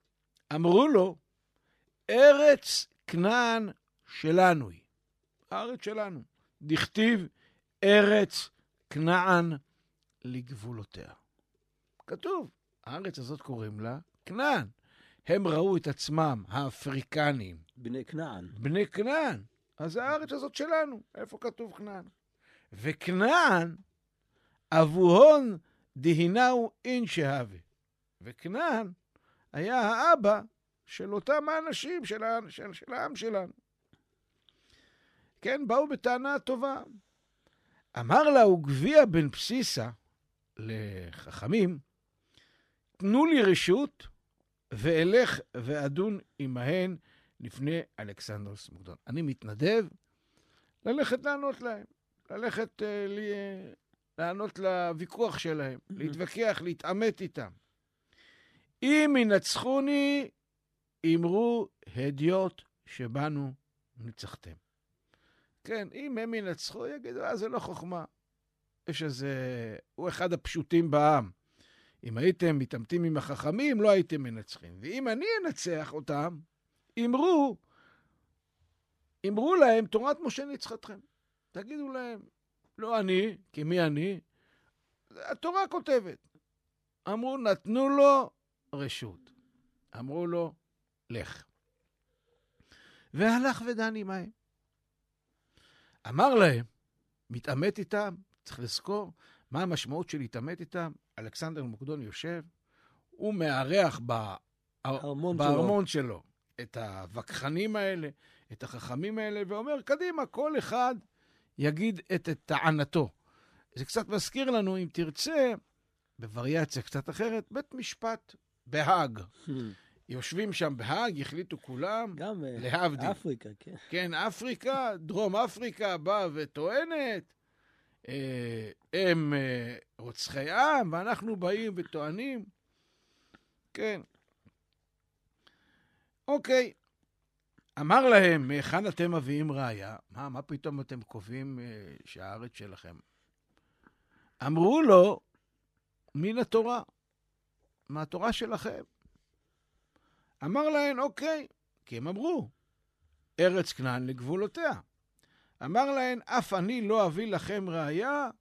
אמרו לו, ארץ כנען שלנו היא, הארץ שלנו, דכתיב, ארץ כנען לגבולותיה. כתוב, הארץ הזאת קוראים לה כנען. הם ראו את עצמם, האפריקנים. בני כנען. בני כנען. אז זה הארץ הזאת שלנו, איפה כתוב כנען? וכנען, אבוהון דהינאו אין שהווה. וכנען היה האבא של אותם האנשים של העם שלנו. כן, באו בטענה טובה. אמר לה וגביע בן פסיסה לחכמים, תנו לי רשות ואלך ואדון עמהן. לפני אלכסנדר סמודון. אני מתנדב ללכת לענות להם, ללכת ליה, לענות לוויכוח שלהם, להתווכח, להתעמת איתם. אם ינצחוני, אמרו הדיוט שבנו ניצחתם. כן, אם הם ינצחו, יגידו, אה, לא, זה לא חוכמה. יש איזה... הוא אחד הפשוטים בעם. אם הייתם מתעמתים עם החכמים, לא הייתם מנצחים. ואם אני אנצח אותם, אמרו, אמרו להם, תורת משה נצחתכם. תגידו להם, לא אני, כי מי אני? התורה כותבת. אמרו, נתנו לו רשות. אמרו לו, לך. והלך ודני מהר. אמר להם, מתעמת איתם, צריך לזכור מה המשמעות של להתעמת איתם. אלכסנדר מוקדון יושב, הוא מארח בארמון שלו. שלו. את הווכחנים האלה, את החכמים האלה, ואומר, קדימה, כל אחד יגיד את, את טענתו. זה קצת מזכיר לנו, אם תרצה, בווריאציה קצת אחרת, בית משפט בהאג. יושבים שם בהאג, החליטו כולם, להבדיל. גם להבדין. אפריקה, כן. כן, אפריקה, דרום אפריקה, באה וטוענת, הם רוצחי עם, ואנחנו באים וטוענים. כן. אוקיי, אמר להם, מהיכן אתם מביאים ראייה? מה, מה פתאום אתם קובעים אה, שהארץ שלכם? אמרו לו, מן התורה, מהתורה שלכם. אמר להם, אוקיי, כי הם אמרו, ארץ כנען לגבולותיה. אמר להם, אף אני לא אביא לכם ראייה,